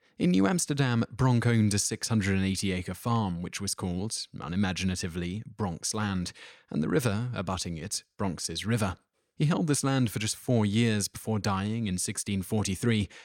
In New Amsterdam, Bronck owned a 680 acre farm, which was called, unimaginatively, Bronx Land, and the river abutting it, Bronx's River. He held this land for just four years before dying in